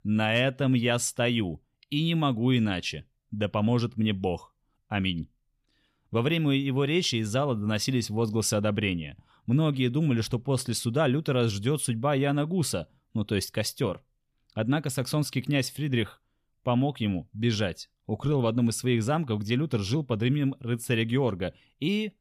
«На этом я стою и не могу иначе, да поможет мне Бог. Аминь». Во время его речи из зала доносились возгласы одобрения. Многие думали, что после суда Лютера ждет судьба Яна Гуса, ну то есть костер. Однако саксонский князь Фридрих помог ему бежать. Укрыл в одном из своих замков, где Лютер жил под именем рыцаря Георга и